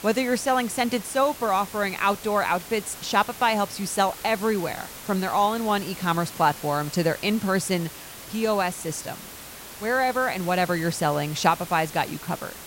Whether you're selling scented soap or offering outdoor outfits, Shopify helps you sell everywhere from their all in one e commerce platform to their in person POS system. Wherever and whatever you're selling, Shopify's got you covered.